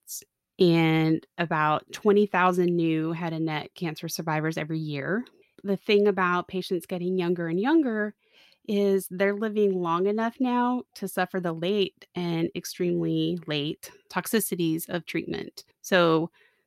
and about 20,000 new head and neck cancer survivors every year. The thing about patients getting younger and younger is they're living long enough now to suffer the late and extremely late toxicities of treatment. So